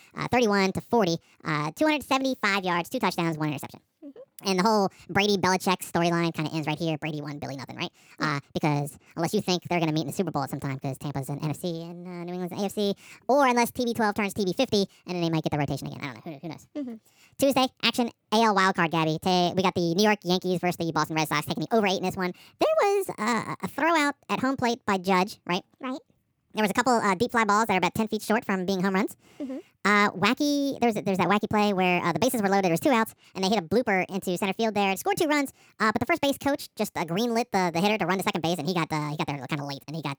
uh, to forty, uh, two hundred and seventy-five yards, two touchdowns, one interception. Mm-hmm. And the whole Brady Belichick storyline kind of ends right here. Brady won, Billy nothing, right? Yeah. Uh, because unless you think they're going to meet in the Super Bowl at some time, because Tampa's an NFC and uh, New England's an AFC, or unless TB12 turns TB50, and then they might get the rotation again. I don't know. Who, who knows? Mm-hmm. Tuesday, action AL wildcard, Gabby. Today we got the New York Yankees versus the Boston Red Sox taking the over eight in this one. There was uh, a throwout at home plate by judge right right there was a couple uh, deep fly balls that are about 10 feet short from being home runs mm-hmm. uh, wacky there there's that wacky play where uh, the bases were loaded there was two outs and they hit a blooper into center field there it scored two runs uh, but the first base coach just uh, greenlit green lit the the hitter to run to second base and he got uh, he got there kind of late and he got